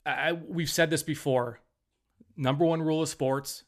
I, we've said this before. Number one rule of sports,